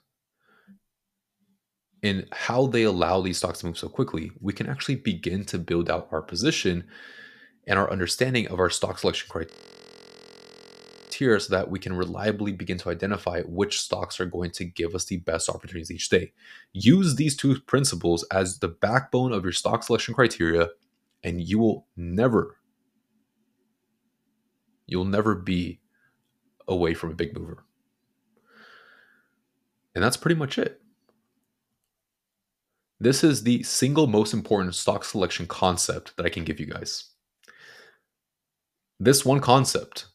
and how they allow these stocks to move so quickly we can actually begin to build out our position and our understanding of our stock selection criteria so that we can reliably begin to identify which stocks are going to give us the best opportunities each day use these two principles as the backbone of your stock selection criteria and you will never you'll never be away from a big mover and that's pretty much it. This is the single most important stock selection concept that I can give you guys. This one concept